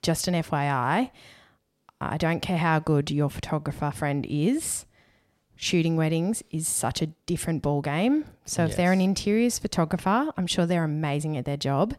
just an fyi i don't care how good your photographer friend is shooting weddings is such a different ball game so if yes. they're an interiors photographer i'm sure they're amazing at their job